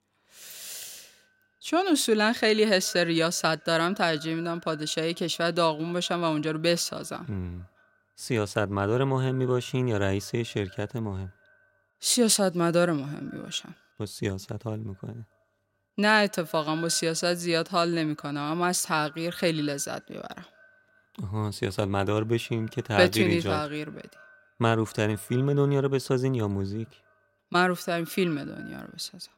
چون اصولا خیلی حس ریاست دارم ترجیح میدم پادشاهی کشور داغون باشم و اونجا رو بسازم سیاست مدار مهمی باشین یا رئیس شرکت مهم سیاست مدار مهمی باشم با سیاست حال میکنه؟ نه اتفاقا با سیاست زیاد حال نمیکنم اما از تغییر خیلی لذت میبرم آها سیاست مدار بشیم که تغییر ایجاد تغییر بدیم معروف ترین فیلم دنیا رو بسازین یا موزیک معروف ترین فیلم دنیا رو بسازم